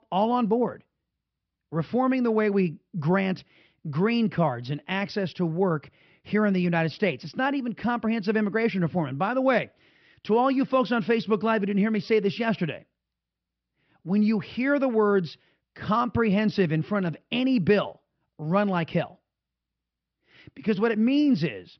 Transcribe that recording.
all on board. Reforming the way we grant Green cards and access to work here in the United States. It's not even comprehensive immigration reform. And by the way, to all you folks on Facebook Live who didn't hear me say this yesterday, when you hear the words comprehensive in front of any bill, run like hell. Because what it means is,